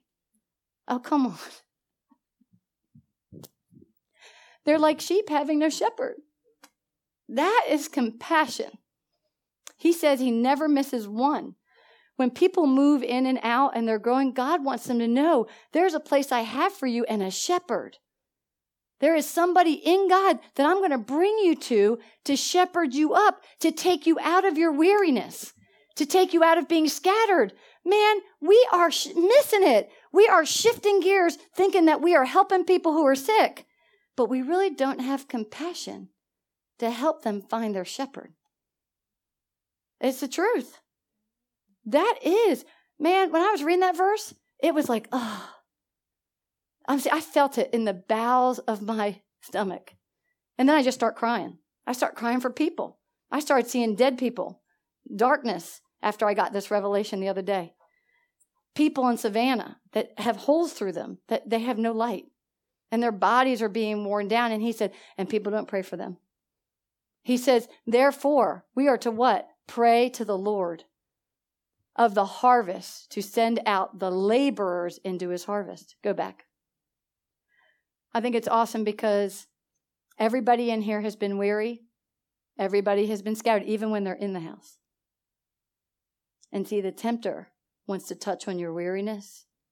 oh come on they're like sheep having no shepherd that is compassion he says he never misses one when people move in and out and they're going god wants them to know there's a place i have for you and a shepherd there is somebody in god that i'm going to bring you to to shepherd you up to take you out of your weariness to take you out of being scattered man we are sh- missing it we are shifting gears thinking that we are helping people who are sick but we really don't have compassion to help them find their shepherd it's the truth that is, man, when I was reading that verse, it was like, oh. I felt it in the bowels of my stomach. And then I just start crying. I start crying for people. I started seeing dead people, darkness, after I got this revelation the other day. People in Savannah that have holes through them, that they have no light, and their bodies are being worn down. And he said, and people don't pray for them. He says, therefore, we are to what? Pray to the Lord. Of the harvest to send out the laborers into his harvest. Go back. I think it's awesome because everybody in here has been weary. Everybody has been scattered, even when they're in the house. And see, the tempter wants to touch on your weariness,